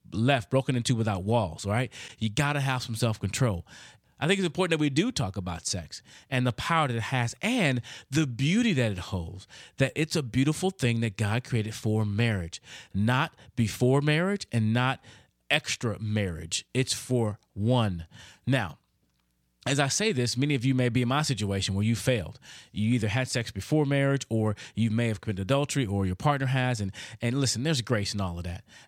left broken into without walls. Right? You got to have some self control. I think it's important that we do talk about sex and the power that it has and the beauty that it holds. That it's a beautiful thing that God created for marriage, not before marriage and not extra marriage. It's for one. Now as i say this many of you may be in my situation where you failed you either had sex before marriage or you may have committed adultery or your partner has and, and listen there's grace in all of that